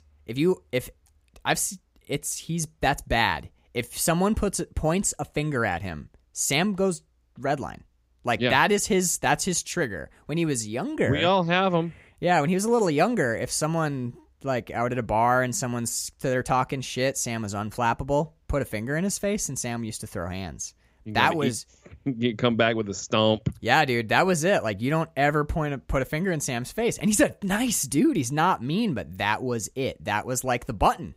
if you if I've seen it's he's that's bad. If someone puts a, points a finger at him, Sam goes redline. Like yeah. that is his that's his trigger. When he was younger, we all have them. Yeah, when he was a little younger, if someone like out at a bar and someone's they're talking shit, Sam is unflappable. Put a finger in his face, and Sam used to throw hands. That was. Eat- you come back with a stomp. Yeah, dude, that was it. Like you don't ever point a, put a finger in Sam's face, and he's a nice dude. He's not mean, but that was it. That was like the button.